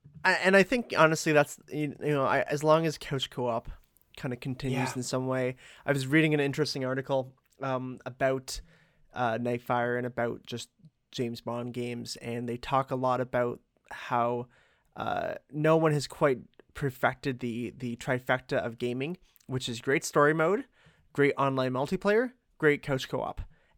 and I think honestly, that's you, you know, I, as long as couch co-op kind of continues yeah. in some way, I was reading an interesting article um, about uh, Nightfire and about just James Bond games, and they talk a lot about how uh, no one has quite perfected the, the trifecta of gaming, which is great story mode, great online multiplayer, great couch co-op.